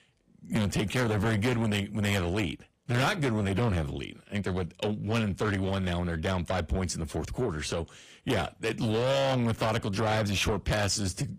you know, take care of their very good when they when they have a the lead. They're not good when they don't have the lead. I think they're with a one in 31 now and they're down five points in the fourth quarter. So, yeah, that long, methodical drives and short passes to,